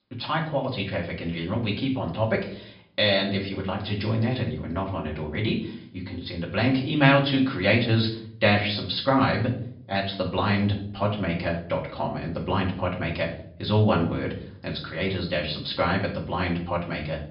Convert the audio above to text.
it's high quality traffic in general. We keep on topic, and if you would like to join that and you are not on it already, you can send a blank email to creators dash subscribe at theblindpodmaker dot com and theblindpodmaker is all one word. That's creators-subscribe at